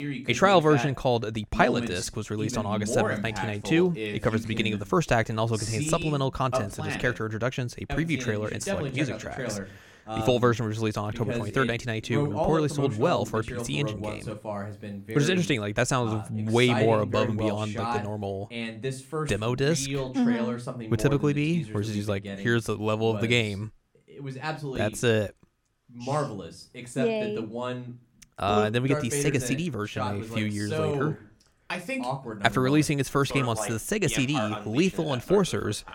A trial version called the Pilot Disc was released on August seventh, nineteen ninety-two. It covers the beginning of the first act and also contains supplemental content such as character introductions, a preview trailer, and select music tracks. The full version was released on October twenty-third, nineteen ninety-two, and reportedly sold well for a PC Engine game. Which is interesting. Like that sounds way more above and beyond like the normal demo disc mm-hmm. would typically be, whereas just like here's the level of the game. That's it. Yay. Uh, then we get the sega cd version a few years later. after releasing its first game on the sega cd, lethal enforcers,